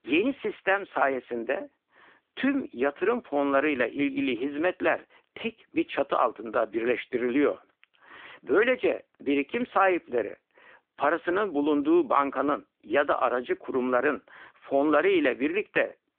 Yeni sistem sayesinde tüm yatırım fonlarıyla ilgili hizmetler tek bir çatı altında birleştiriliyor. Böylece birikim sahipleri parasının bulunduğu bankanın ya da aracı kurumların fonları ile birlikte